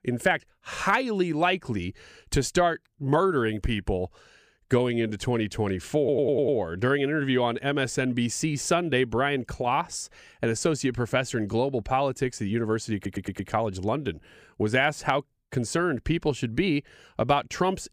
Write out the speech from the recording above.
in fact, highly likely to start murdering people going into 2024. During an interview on MSNBC Sunday, Brian Kloss, an associate professor in global politics at the University of College London, was asked how concerned people should be about Trump's